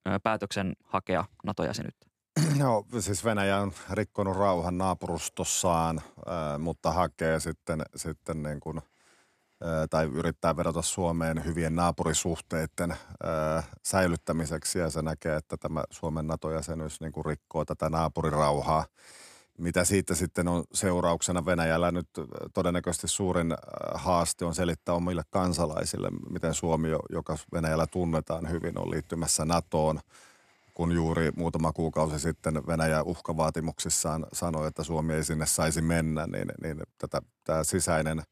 päätöksen hakea NATO-jäsenyyttä? No, siis Venäjä on rikkonut rauhan naapurustossaan, mutta hakee sitten, sitten niin kuin, tai yrittää vedota Suomeen hyvien naapurisuhteiden säilyttämiseksi ja se näkee, että tämä Suomen NATO-jäsenyys niin kuin rikkoo tätä naapurirauhaa. Mitä siitä sitten on seurauksena Venäjällä nyt todennäköisesti suurin haaste on selittää omille kansalaisille, miten Suomi, joka Venäjällä tunnetaan hyvin, on liittymässä NATOon. Kun juuri muutama kuukausi sitten Venäjä uhkavaatimuksissaan sanoi, että Suomi ei sinne saisi mennä, niin, niin tätä, tämä sisäinen